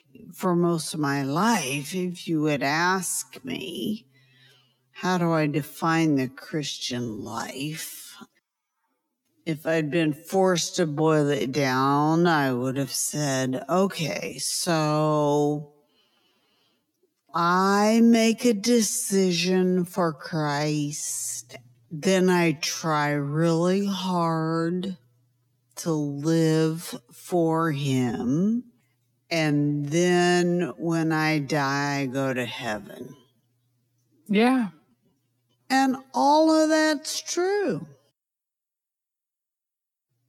For most of my life, if you would ask me, how do I define the Christian life? If I'd been forced to boil it down, I would have said, okay, so I make a decision for Christ. Then I try really hard to live for him. And then when I die, I go to heaven. Yeah. And all of that's true,